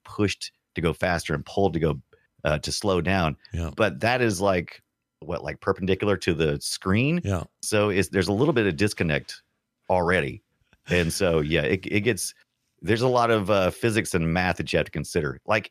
pushed to go faster and pulled to go uh, to slow down. Yeah. but that is like. What, like perpendicular to the screen? Yeah. So it's, there's a little bit of disconnect already. And so, yeah, it, it gets, there's a lot of uh, physics and math that you have to consider. Like,